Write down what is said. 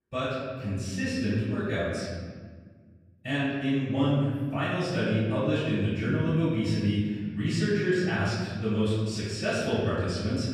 but consistent workouts. And in one final study published in the Journal of Obesity, researchers asked the most successful participants